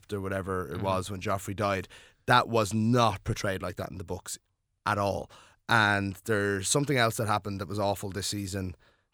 or whatever it mm-hmm. was when Joffrey died. That was not portrayed like that in the books at all. And there's something else that happened that was awful this season